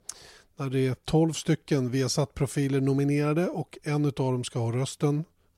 Där det är 12 stycken VSAT-profiler nominerade och en av dem ska ha rösten